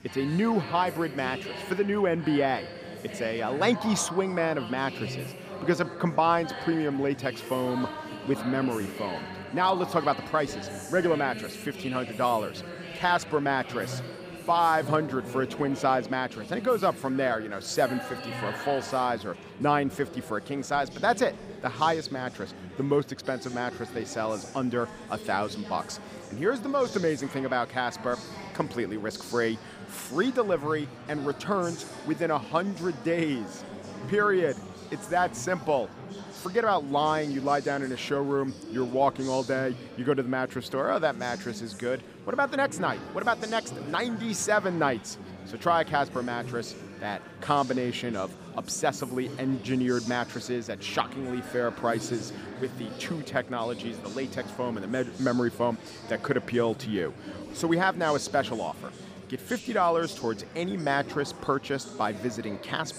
it's a new hybrid mattress for the new nba it's a, a lanky swingman of mattresses because it combines premium latex foam with memory foam now let's talk about the prices regular mattress $1500 casper mattress $500 for a twin size mattress and it goes up from there you know $750 for a full size or $950 for a king size but that's it the highest mattress the most expensive mattress they sell is under a thousand bucks and here's the most amazing thing about casper Completely risk free, free delivery and returns within 100 days. Period. It's that simple. Forget about lying. You lie down in a showroom, you're walking all day, you go to the mattress store. Oh, that mattress is good. What about the next night? What about the next 97 nights? So try a Casper mattress that combination of obsessively engineered mattresses at shockingly fair prices with the two technologies the latex foam and the med- memory foam that could appeal to you. So we have now a special offer. Get $50 towards any mattress purchased by visiting